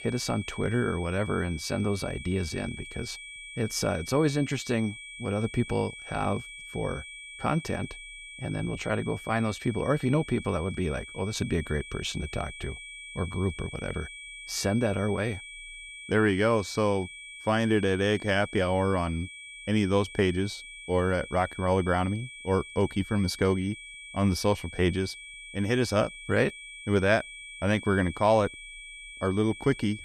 hit us on Twitter or whatever, and send those ideas in because it's uh, it's always interesting what other people have. For content, and then we'll try to go find those people. Or if you know people that would be like, oh, this would be a great person to talk to, or group, or whatever, send that our way. There we go. So find it at Egg Happy Hour on any of those pages, or at Rock and Roll Agronomy, or Okie from Muskogee on the social pages, and hit us up. Right. And with that, I think we're going to call it our little quickie,